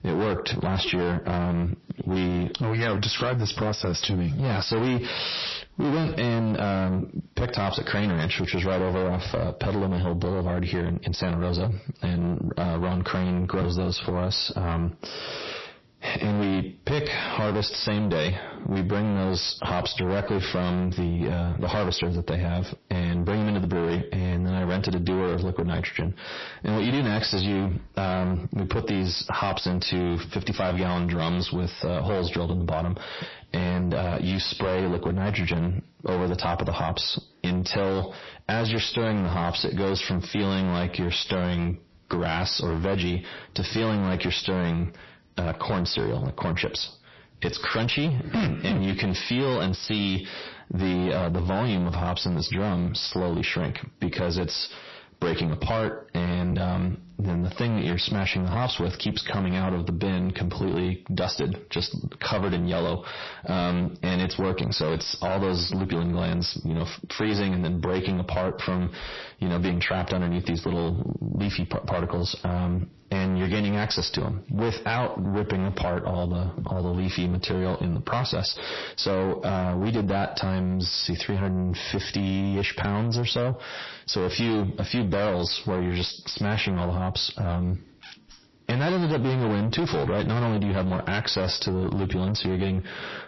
It worked last year. Um, we Oh yeah, describe this process to me. Yeah. So we we went and um, picked hops at Crane Ranch, which is right over off uh, Petaluma Hill Boulevard here in, in Santa Rosa. And uh, Ron Crane grows those for us. Um and we pick harvest same day we bring those hops directly from the uh, the harvester that they have and bring them into the brewery and then i rented a doer of liquid nitrogen and what you do next is you um, we put these hops into 55 gallon drums with uh, holes drilled in the bottom and uh, you spray liquid nitrogen over the top of the hops until as you're stirring the hops it goes from feeling like you're stirring grass or veggie to feeling like you're stirring uh, corn cereal, like corn chips, it's crunchy, and, mm-hmm. and you can feel and see the uh, the volume of hops in this drum slowly shrink because it's breaking apart. And um, then the thing that you're smashing the hops with keeps coming out of the bin completely dusted, just covered in yellow, um, and it's working. So it's all those lupulin glands, you know, f- freezing and then breaking apart from, you know, being trapped underneath these little leafy p- particles. Um, and you're gaining access to them without ripping apart all the, all the leafy material in the process so uh, we did that times see 350-ish pounds or so so a few a few barrels where you're just smashing all the hops um, and that ended up being a win twofold right not only do you have more access to the lupulin so you're getting